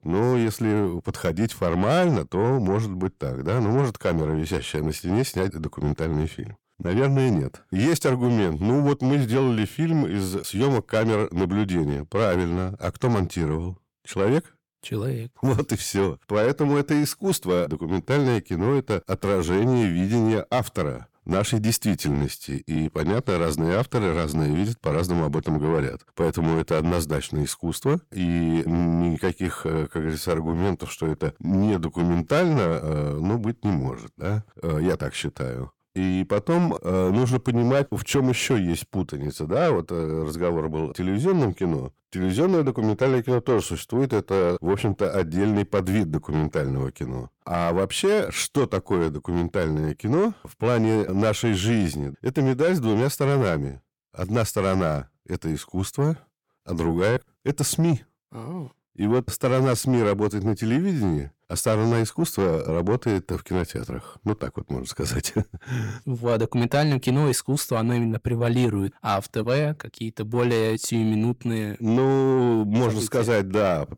Ну, если подходить формально, то может быть так, да? Ну, может камера, висящая на стене, снять документальный фильм? Наверное, нет. Есть аргумент. Ну, вот мы сделали фильм из съемок камер наблюдения. Правильно. А кто монтировал? Человек? Человек. Вот и все. Поэтому это искусство. Документальное кино — это отражение видения автора нашей действительности. И, понятно, разные авторы, разные видят, по-разному об этом говорят. Поэтому это однозначно искусство, и никаких, как говорится, аргументов, что это не документально, ну, быть не может, да? Я так считаю. И потом э, нужно понимать, в чем еще есть путаница. Да, вот э, разговор был о телевизионном кино. Телевизионное документальное кино тоже существует. Это, в общем-то, отдельный подвид документального кино. А вообще, что такое документальное кино в плане нашей жизни? Это медаль с двумя сторонами. Одна сторона это искусство, а другая это СМИ. И вот сторона СМИ работает на телевидении, а сторона искусства работает в кинотеатрах. Ну, так вот можно сказать. В документальном кино искусство, оно именно превалирует, а в ТВ какие-то более сиюминутные. Ну, Зачития. можно сказать, да,